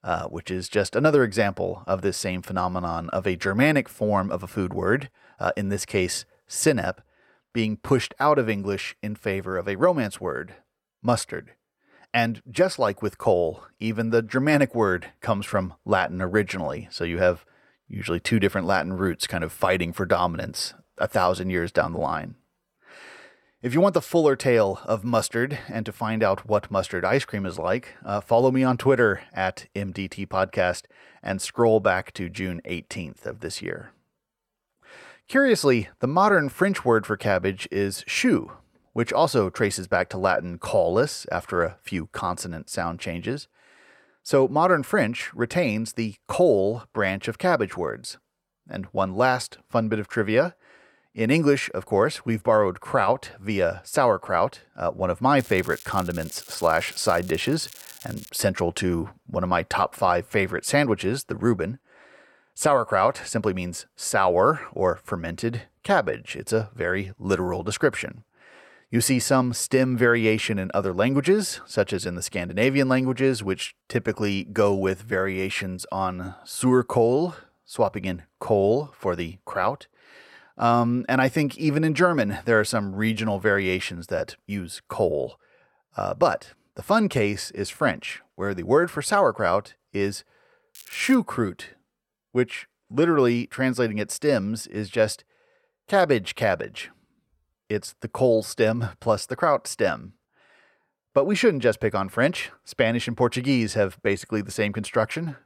uh, which is just another example of this same phenomenon of a Germanic form of a food word, uh, in this case, sinep, being pushed out of English in favor of a Romance word, mustard. And just like with coal, even the Germanic word comes from Latin originally, so you have usually two different latin roots kind of fighting for dominance a thousand years down the line if you want the fuller tale of mustard and to find out what mustard ice cream is like uh, follow me on twitter at mdt podcast and scroll back to june 18th of this year. curiously the modern french word for cabbage is chou which also traces back to latin callus after a few consonant sound changes. So modern French retains the coal branch of cabbage words. And one last fun bit of trivia. In English, of course, we've borrowed kraut via sauerkraut, uh, one of my favorite condiments slash side dishes, and central to one of my top five favorite sandwiches, the Reuben. Sauerkraut simply means sour or fermented cabbage. It's a very literal description. You see some stem variation in other languages, such as in the Scandinavian languages, which typically go with variations on coal, swapping in coal for the kraut. Um, and I think even in German there are some regional variations that use coal. Uh, but the fun case is French, where the word for sauerkraut is schukrut, which literally translating its stems is just cabbage cabbage. It's the coal stem plus the kraut stem. But we shouldn't just pick on French. Spanish and Portuguese have basically the same construction.